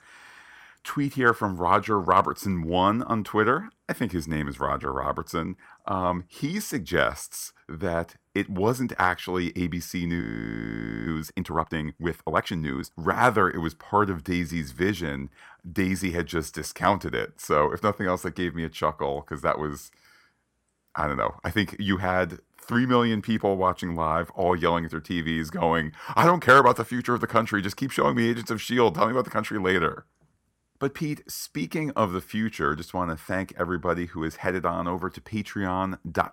tweet here from Roger Robertson1 on Twitter. I think his name is Roger Robertson. Um, he suggests that. It wasn't actually ABC News interrupting with election news. Rather, it was part of Daisy's vision. Daisy had just discounted it. So, if nothing else, that gave me a chuckle because that was, I don't know. I think you had three million people watching live, all yelling at their TVs, going, I don't care about the future of the country. Just keep showing me Agents of S.H.I.E.L.D. Tell me about the country later. But, Pete speaking of the future just want to thank everybody who is headed on over to